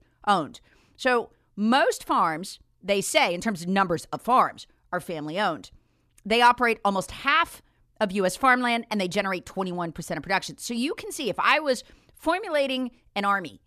owned. So most farms, they say, in terms of numbers of farms, are family-owned. They operate almost half of U.S. farmland, and they generate 21% of production. So you can see, if I was formulating an army